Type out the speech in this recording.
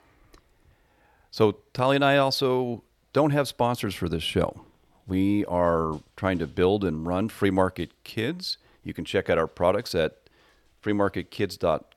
So Tali and I also don't have sponsors for this show. We are trying to build and run Free Market Kids. You can check out our products at